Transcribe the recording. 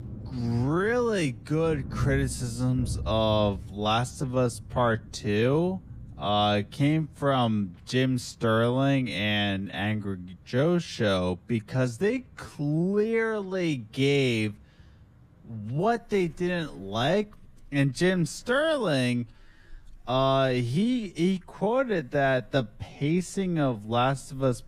really good criticisms of Last of Us Part Two uh, came from Jim Sterling and Angry Joe Show because they clearly gave what they didn't like. And Jim Sterling, uh, he he quoted that the pacing of Last of Us